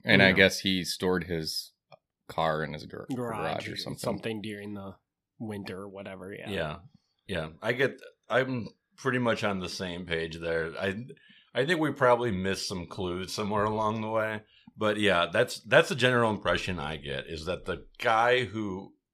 And yeah. I guess he stored his car in his gar- garage or something. Something during the winter or whatever. Yeah. yeah. Yeah. I get, I'm pretty much on the same page there. I, I think we probably missed some clues somewhere along the way. But yeah, that's, that's the general impression I get is that the guy who